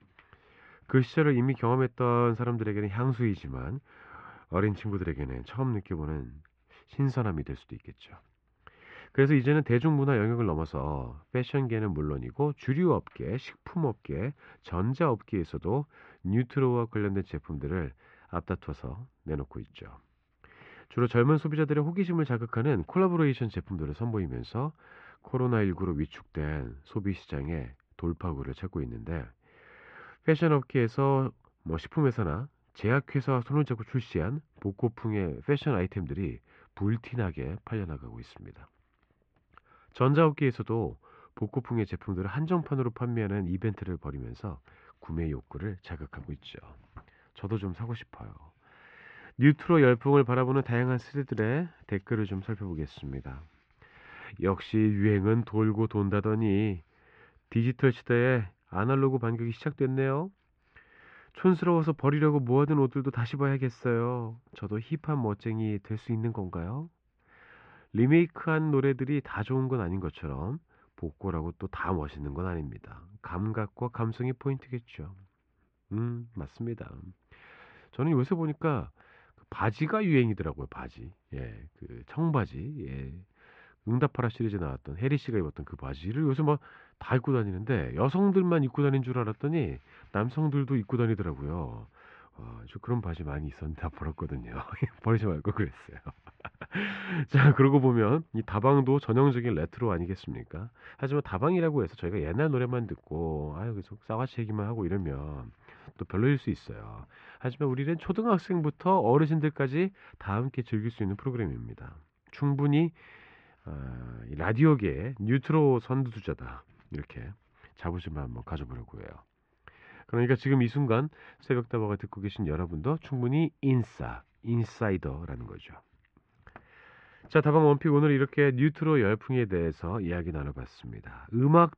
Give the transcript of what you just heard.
그 시절을 이미 경험했던 사람들에게는 향수이지만 어린 친구들에게는 처음 느껴보는 신선함이 될 수도 있겠죠. 그래서 이제는 대중문화 영역을 넘어서 패션계는 물론이고 주류업계, 식품업계, 전자업계에서도 뉴트로와 관련된 제품들을 앞다투어서 내놓고 있죠. 주로 젊은 소비자들의 호기심을 자극하는 콜라보레이션 제품들을 선보이면서 코로나19로 위축된 소비 시장에 돌파구를 찾고 있는데 패션업계에서 뭐 식품 회사나 제약회사와 손을 잡고 출시한 복고풍의 패션 아이템들이 불티나게 팔려나가고 있습니다. 전자업계에서도 복고풍의 제품들을 한정판으로 판매하는 이벤트를 벌이면서 구매 욕구를 자극하고 있죠. 저도 좀 사고 싶어요. 뉴트로 열풍을 바라보는 다양한 세대들의 댓글을 좀 살펴보겠습니다. 역시 유행은 돌고 돈다더니 디지털 시대에 아날로그 반격이 시작됐네요. 촌스러워서 버리려고 모아둔 옷들도 다시 봐야겠어요. 저도 힙한 멋쟁이 될수 있는 건가요? 리메이크한 노래들이 다 좋은 건 아닌 것처럼, 복고라고 또다 멋있는 건 아닙니다. 감각과 감성이 포인트겠죠. 음, 맞습니다. 저는 요새 보니까 바지가 유행이더라고요, 바지. 예, 그 청바지. 예. 응답하라 시리즈 나왔던 혜리 씨가 입었던 그 바지를 요새 막다 뭐 입고 다니는데, 여성들만 입고 다닌 줄 알았더니, 남성들도 입고 다니더라고요. 아저 어, 그런 바지 많이 있었는데 다 버렸거든요 버리지 말고 그랬어요 자 그러고 보면 이 다방도 전형적인 레트로 아니겠습니까 하지만 다방이라고 해서 저희가 옛날 노래만 듣고 아유 계속 싸우지얘기만 하고 이러면 또 별로일 수 있어요 하지만 우리는 초등학생부터 어르신들까지 다 함께 즐길 수 있는 프로그램입니다 충분히 아~ 어, 라디오계 뉴트로 선두주자다 이렇게 잡으시면 한번 가져보려고 해요. 그러니까 지금 이 순간 새벽 다방을 듣고 계신 여러분도 충분히 인싸, 인사이더라는 거죠. 자, 다방 원픽 오늘 이렇게 뉴트로 열풍에 대해서 이야기 나눠봤습니다.